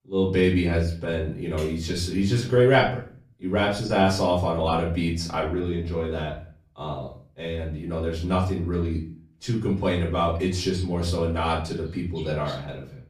little baby has been, you know, he's just, he's just a great rapper. He wraps his ass off on a lot of beats. I really enjoy that. Um, and you know, there's nothing really to complain about. It's just more so a nod to the people that are ahead of him.